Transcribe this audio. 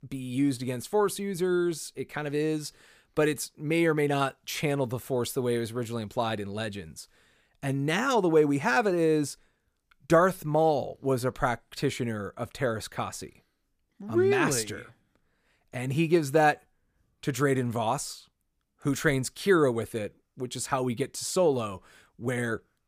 be used against force users. It kind of is but it's may or may not channel the force the way it was originally implied in legends. And now the way we have it is Darth Maul was a practitioner of Teras Kasi, a really? master. And he gives that to Drayden Voss, who trains Kira with it, which is how we get to Solo where